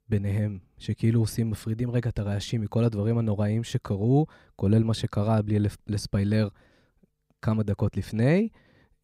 ביניהם, שכאילו עושים, מפרידים רגע את הרעשים מכל הדברים הנוראים שקרו, כולל מה שקרה, בלי לספיילר, כמה דקות לפני.